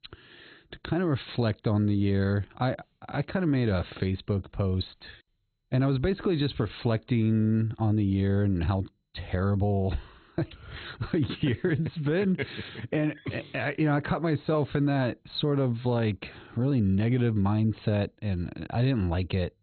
to kind of reflect on the year i i kind of made a facebook post and i was basically just reflecting on the year and how terrible a year it's been and you know i caught myself in that sort of like really negative mindset and i didn't like it